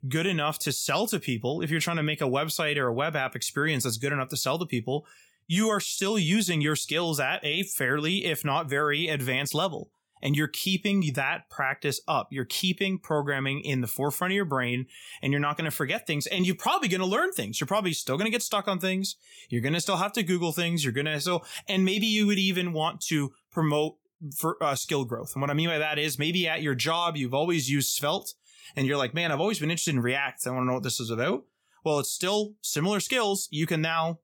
good enough to sell to people, if you're trying to make a website or a web app experience that's good enough to sell to people, you are still using your skills at a fairly, if not very advanced level. And you're keeping that practice up. You're keeping programming in the forefront of your brain and you're not going to forget things. And you're probably going to learn things. You're probably still going to get stuck on things. You're going to still have to Google things. You're going to, so, and maybe you would even want to promote for, uh, skill growth. And what I mean by that is maybe at your job, you've always used Svelte and you're like, man, I've always been interested in React. I want to know what this is about. Well, it's still similar skills. You can now,